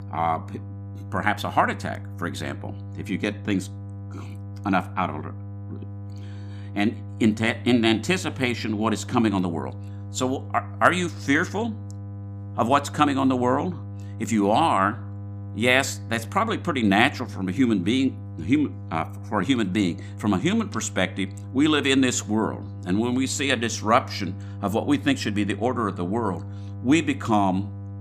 uh, perhaps a heart attack, for example. If you get things enough out of and in anticipation, of what is coming on the world? So, are, are you fearful? Of what's coming on the world, if you are, yes, that's probably pretty natural from a human being, human, uh, for a human being, from a human perspective. We live in this world, and when we see a disruption of what we think should be the order of the world, we become